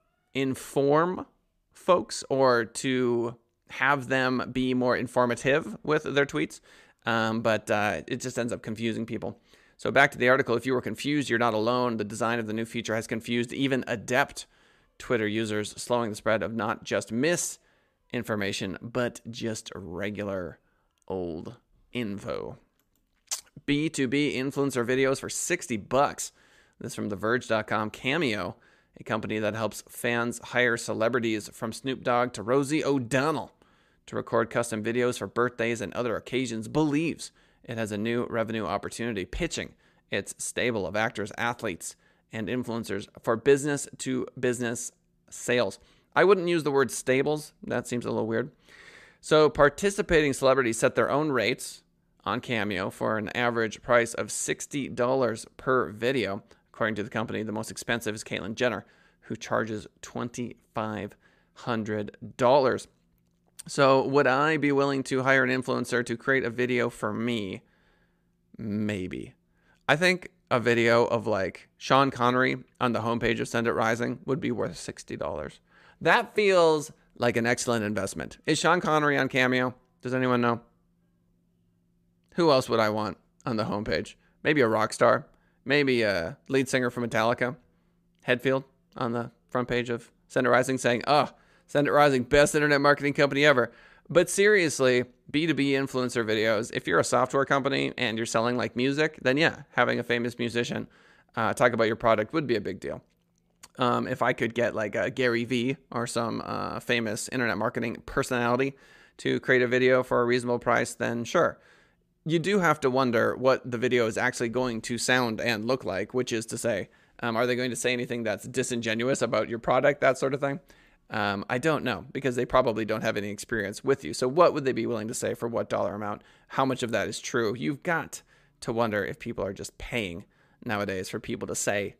inform folks or to have them be more informative with their tweets. Um, but uh, it just ends up confusing people. So, back to the article if you were confused, you're not alone. The design of the new feature has confused even adept Twitter users, slowing the spread of not just misinformation, but just regular old info b2b influencer videos for 60 bucks this is from the verge.com cameo a company that helps fans hire celebrities from snoop dogg to rosie o'donnell to record custom videos for birthdays and other occasions believes it has a new revenue opportunity pitching it's stable of actors athletes and influencers for business to business sales i wouldn't use the word stables that seems a little weird so participating celebrities set their own rates on Cameo for an average price of $60 per video. According to the company, the most expensive is Caitlyn Jenner, who charges $2,500. So, would I be willing to hire an influencer to create a video for me? Maybe. I think a video of like Sean Connery on the homepage of Send It Rising would be worth $60. That feels like an excellent investment. Is Sean Connery on Cameo? Does anyone know? Who else would I want on the homepage? Maybe a rock star, maybe a lead singer from Metallica, Headfield on the front page of Sendit Rising saying, oh, Sendit Rising, best internet marketing company ever." But seriously, B2B influencer videos. If you're a software company and you're selling like music, then yeah, having a famous musician uh, talk about your product would be a big deal. Um, if I could get like a Gary V or some uh, famous internet marketing personality to create a video for a reasonable price, then sure you do have to wonder what the video is actually going to sound and look like which is to say um, are they going to say anything that's disingenuous about your product that sort of thing um, i don't know because they probably don't have any experience with you so what would they be willing to say for what dollar amount how much of that is true you've got to wonder if people are just paying nowadays for people to say